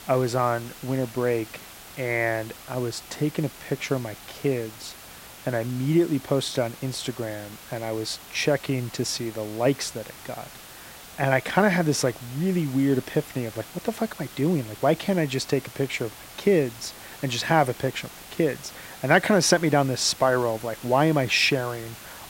i was on winter break and i was taking a picture of my kids and i immediately posted on instagram and i was checking to see the likes that it got and I kind of had this like really weird epiphany of like, what the fuck am I doing? Like, why can't I just take a picture of my kids and just have a picture of my kids? And that kind of sent me down this spiral of like, why am I sharing